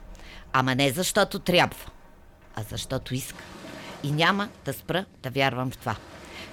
Ама не защото трябва, а защото иска. И няма да спра да вярвам в това.